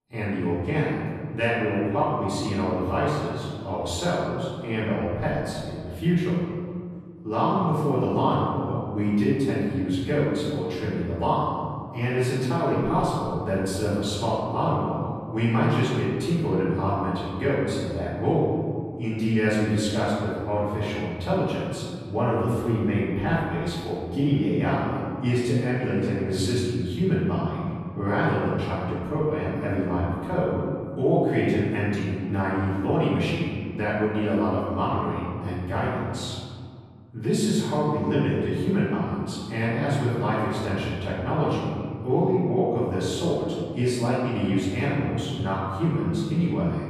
and the organic that we will probably see in our devices, ourselves, and our pets in the future. Long before the lawnmower, we did tend to use goats for trimming the lawn, and it's entirely possible that instead of a smart lawnmower, we might just get tinkered and augmented goats in that role. Indeed, as we discussed with artificial intelligence, one of the three main pathways for getting AI is to emulate an existing human mind rather than trying to program every line of code, or create an empty, naive learning machine that would need a lot of monitoring and guidance. This is hardly limited to human minds, and as with life extension technology, early work of this sort is likely to use animals, not humans, anyway.